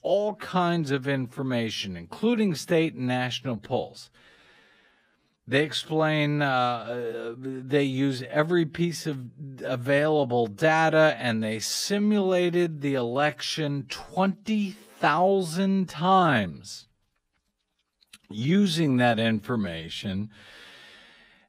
all kinds of information, including state and national polls. They explain uh, they use every piece of available data and they simulated the election 20,000 times using that information.